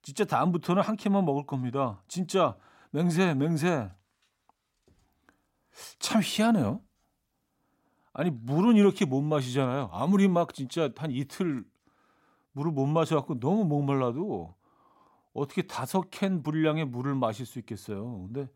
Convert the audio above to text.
진짜 다음부터는 한 캔만 먹을 겁니다 진짜 맹세 맹세 참 희한해요 아니 물은 이렇게 못 마시잖아요 아무리 막 진짜 한 이틀 물을 못 마셔갖고 너무 목말라도 어떻게 다섯 캔 분량의 물을 마실 수 있겠어요 근데